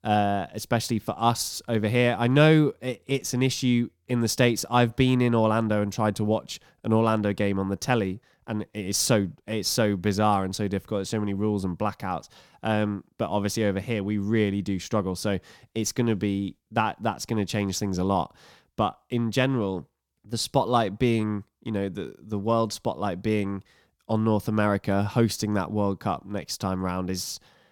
especially for us over here. I know it's an issue in the states. I've been in Orlando and tried to watch an Orlando game on the telly, and it is so it's so bizarre and so difficult. There's so many rules and blackouts. Um, but obviously, over here, we really do struggle. So it's going to be that that's going to change things a lot. But in general, the spotlight being, you know, the, the world spotlight being. On North America hosting that World Cup next time round is